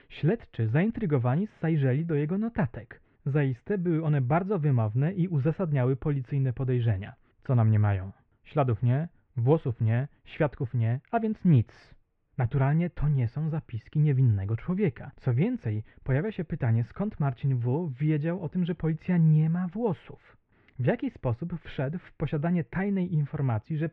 Śledczy zaintrygowani zajrzeli do jego notatek. Zaiste były one bardzo wymowne i uzasadniały policyjne podejrzenia. Co nam nie mają? Śladów nie, włosów nie, świadków nie, a więc nic. Naturalnie to nie są zapiski niewinnego człowieka. Co więcej, pojawia się pytanie, skąd Marcin W. wiedział o tym, że policja nie ma włosów? W jaki sposób wszedł w posiadanie tajnej informacji, że